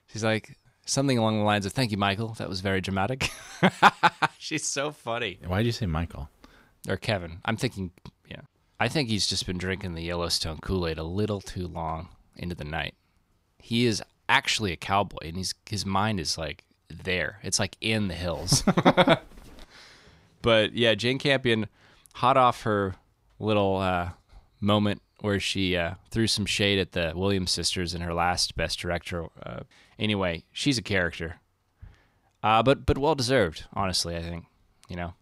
she's like something along the lines of thank you Michael. That was very dramatic. she's so funny. Why did you say Michael? Or Kevin? I'm thinking, yeah. I think he's just been drinking the Yellowstone Kool-Aid a little too long into the night. He is actually a cowboy and his his mind is like there it's like in the hills but yeah Jane Campion hot off her little uh, moment where she uh, threw some shade at the Williams sisters in her last best director uh, anyway she's a character uh, but but well deserved honestly I think you know